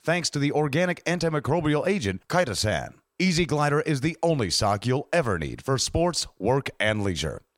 thanks to the organic antimicrobial agent Kytosan. Easy Glider is the only sock you'll ever need for sports, work, and leisure.